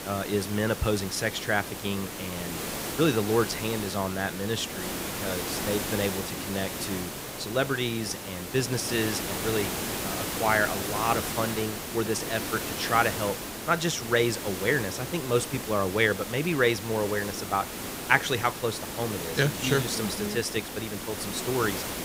is men opposing sex trafficking. And really, the Lord's hand is on that ministry because they've been able to connect to celebrities and businesses and really uh, acquire a lot of funding for this effort to try to help not just raise awareness. I think most people are aware, but maybe raise more awareness about actually how close to home it is yeah, he, sure. he used some mm-hmm. statistics but even told some stories